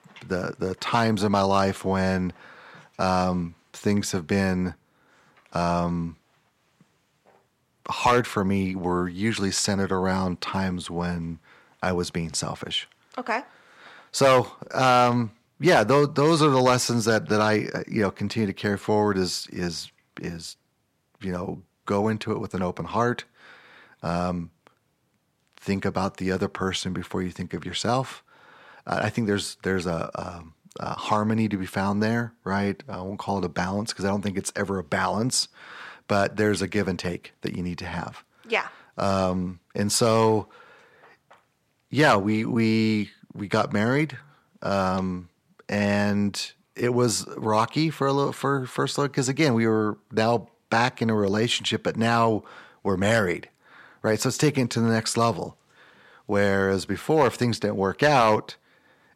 the the times in my life when um, things have been um, hard for me were usually centered around times when I was being selfish. Okay. So um, yeah, th- those are the lessons that that I uh, you know continue to carry forward is is is you know go into it with an open heart. Um, think about the other person before you think of yourself uh, i think there's, there's a, a, a harmony to be found there right i won't call it a balance because i don't think it's ever a balance but there's a give and take that you need to have yeah um, and so yeah we we we got married um, and it was rocky for a little for first look because again we were now back in a relationship but now we're married Right, so it's taken to the next level. Whereas before, if things didn't work out,